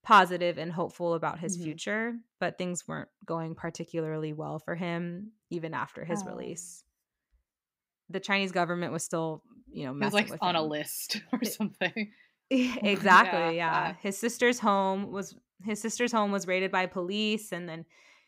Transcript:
positive and hopeful about his mm-hmm. future, but things weren't going particularly well for him, even after his oh. release. The Chinese government was still, you know, it was like with on him. a list or something. It, exactly, yeah. yeah. His sister's home was his sister's home was raided by police, and then